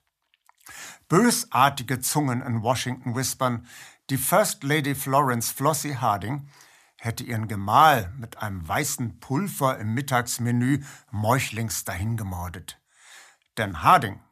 Bösartige Zungen in Washington whispern, die First Lady Florence Flossie Harding hätte ihren Gemahl mit einem weißen Pulver im Mittagsmenü meuchlings dahingemordet. Denn Harding